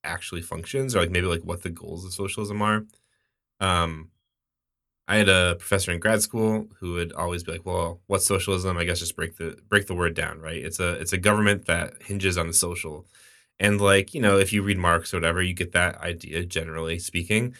actually functions or like maybe like what the goals of socialism are um i had a professor in grad school who would always be like well what's socialism i guess just break the break the word down right it's a it's a government that hinges on the social and like you know if you read marx or whatever you get that idea generally speaking